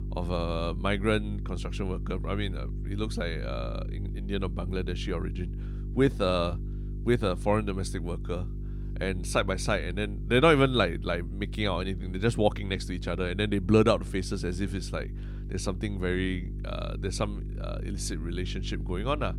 of a migrant construction worker. I mean, he uh, looks like uh, Indian or Bangladeshi origin, with a, with a foreign domestic worker, and side by side. And then they're not even like like making out or anything. They're just walking next to each other. And then they blurred out the faces as if it's like there's something very, uh, there's some uh, illicit relationship going on. Uh.